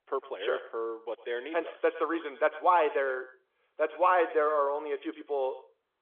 per player sure. per what their needs and that's the reason that's why there. that's why there are only a few people